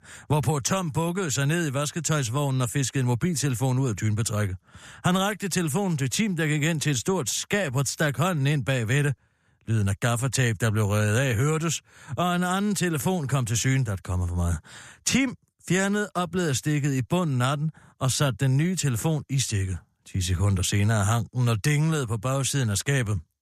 hvor på Tom bukkede sig ned i vasketøjsvognen og fiskede en mobiltelefon ud af dynebetrækket. Han rakte telefonen til Tim, der gik ind til et stort skab og stak hånden ind bagved det. Lyden af gaffertab, der blev revet af, hørtes, og en anden telefon kom til syne, der kom for meget. Tim fjernede opladerstikket i bunden af den og satte den nye telefon i stikket. 10 sekunder senere hang den og dinglede på bagsiden af skabet.